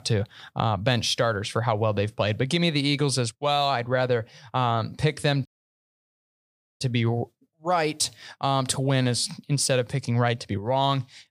to uh, bench starters for how well they've played. But give me the Eagles as well. I'd rather um, pick them to be right um to win is instead of picking right to be wrong